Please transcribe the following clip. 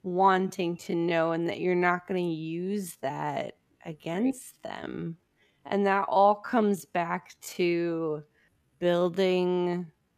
wanting to know and that you're not going to use that against them and that all comes back to building